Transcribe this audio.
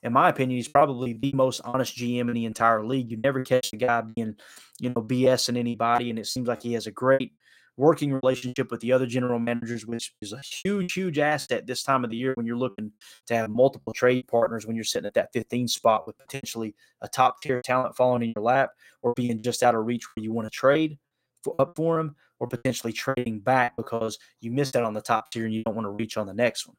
in my opinion, he's probably the most honest GM in the entire league. You never catch the guy being, you know, BS in anybody. And it seems like he has a great, working relationship with the other general managers which is a huge huge asset this time of the year when you're looking to have multiple trade partners when you're sitting at that 15 spot with potentially a top tier talent falling in your lap or being just out of reach where you want to trade f- up for them or potentially trading back because you missed out on the top tier and you don't want to reach on the next